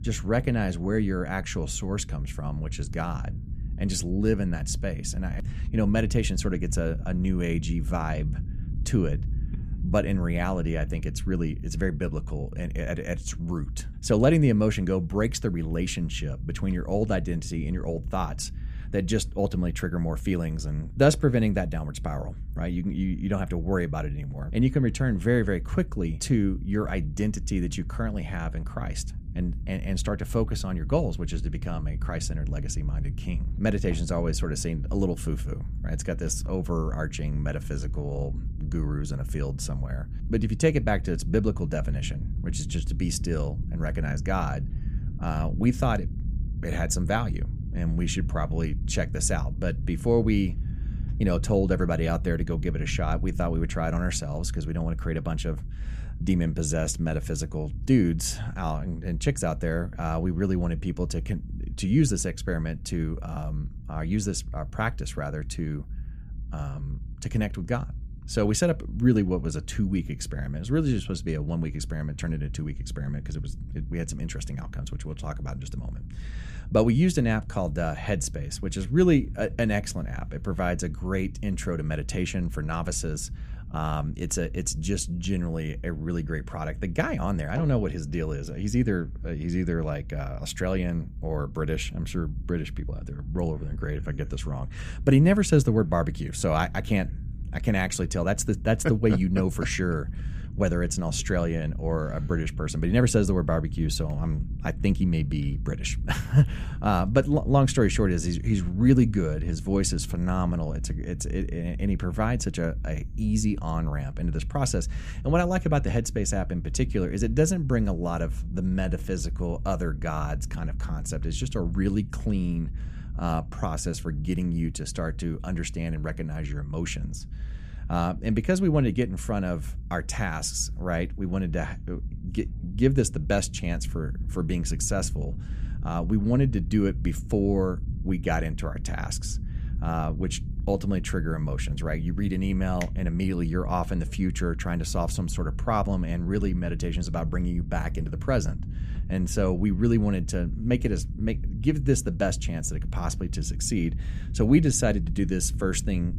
just recognize where your actual source comes from, which is God, and just live in that space. And I, you know, meditation sort of gets a, a new agey vibe to it. But in reality, I think it's really, it's very biblical and at, at its root. So letting the emotion go breaks the relationship between your old identity and your old thoughts that just ultimately trigger more feelings and thus preventing that downward spiral, right? You, can, you, you don't have to worry about it anymore. And you can return very, very quickly to your identity that you currently have in Christ. And, and start to focus on your goals which is to become a christ-centered legacy-minded king meditation's always sort of seemed a little foo-foo right it's got this overarching metaphysical gurus in a field somewhere but if you take it back to its biblical definition which is just to be still and recognize god uh, we thought it it had some value and we should probably check this out but before we you know told everybody out there to go give it a shot we thought we would try it on ourselves because we don't want to create a bunch of Demon possessed, metaphysical dudes out and, and chicks out there. Uh, we really wanted people to con- to use this experiment to um, uh, use this uh, practice rather to um, to connect with God. So we set up really what was a two week experiment. It was really just supposed to be a one week experiment, turned into a two week experiment because it was it, we had some interesting outcomes, which we'll talk about in just a moment. But we used an app called uh, Headspace, which is really a, an excellent app. It provides a great intro to meditation for novices um it's a it's just generally a really great product the guy on there i don't know what his deal is he's either he's either like uh australian or british i'm sure british people out there roll over their great if i get this wrong but he never says the word barbecue so i, I can't i can actually tell that's the that's the way you know for sure Whether it's an Australian or a British person, but he never says the word barbecue, so I'm I think he may be British. uh, but long story short, is he's, he's really good. His voice is phenomenal. It's, a, it's it, and he provides such a, a easy on ramp into this process. And what I like about the Headspace app in particular is it doesn't bring a lot of the metaphysical other gods kind of concept. It's just a really clean uh, process for getting you to start to understand and recognize your emotions. Uh, and because we wanted to get in front of our tasks right we wanted to ha- get, give this the best chance for for being successful uh, we wanted to do it before we got into our tasks uh, which Ultimately, trigger emotions, right? You read an email, and immediately you're off in the future, trying to solve some sort of problem. And really, meditation is about bringing you back into the present. And so, we really wanted to make it as make give this the best chance that it could possibly to succeed. So, we decided to do this first thing